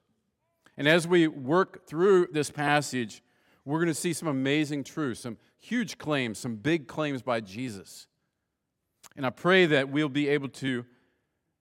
And as we work through this passage, we're going to see some amazing truths, some huge claims, some big claims by Jesus. And I pray that we'll be able to